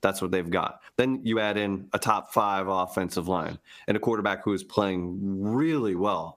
that's what they've got. Then you add in a top five offensive line and a quarterback who is playing really well